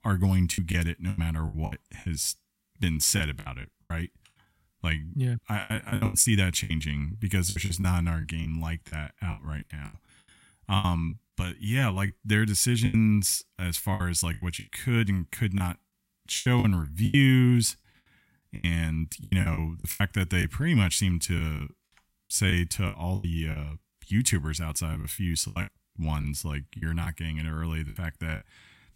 are going to get it no matter what has been said about it, right? Like, yeah, I I, I don't see that changing because there's just not an art game like that out right now. Um. But yeah, like their decisions as far as like what you could and could not show in reviews, and you know the fact that they pretty much seem to say to all the uh, YouTubers outside of a few select ones, like you're not getting it early. The fact that